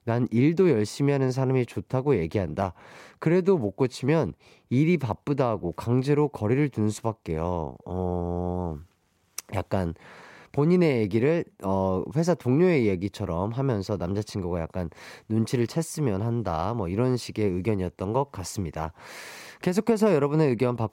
난 일도 열심히 하는 사람이 좋다고 얘기한다 그래도 못 고치면 일이 바쁘다고 강제로 거리를 둔 수밖에요 어~ 약간 본인의 얘기를 회사 동료의 얘기처럼 하면서 남자친구가 약간 눈치를 챘으면 한다 뭐~ 이런 식의 의견이었던 것 같습니다. 계속해서 여러분의 의견